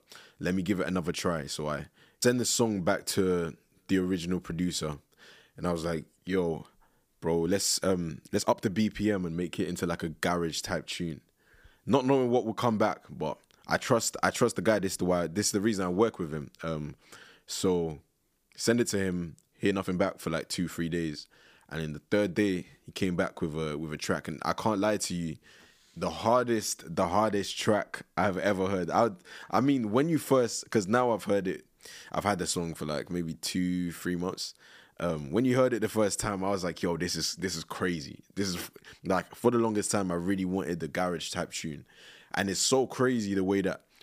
let me give it another try so i send the song back to the original producer and i was like yo bro let's um let's up the bpm and make it into like a garage type tune not knowing what will come back but I trust I trust the guy this is the why, this is the reason I work with him um so send it to him Hear nothing back for like 2 3 days and in the third day he came back with a with a track and I can't lie to you the hardest the hardest track I've ever heard I I mean when you first cuz now I've heard it I've had the song for like maybe 2 3 months um, when you heard it the first time I was like, yo this is this is crazy this is like for the longest time I really wanted the garage type tune and it's so crazy the way that